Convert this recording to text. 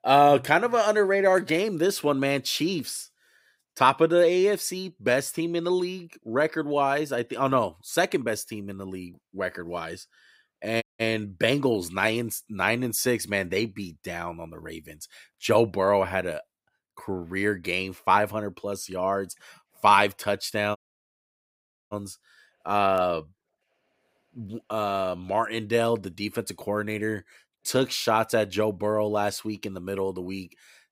uh, kind of an under radar game this one, man. Chiefs, top of the AFC, best team in the league, record wise. I think, oh no, second best team in the league, record wise. And Bengals nine nine and six, man, they beat down on the Ravens. Joe Burrow had a career game, five hundred plus yards, five touchdowns. Uh, uh, Martindale, the defensive coordinator. Took shots at Joe Burrow last week in the middle of the week,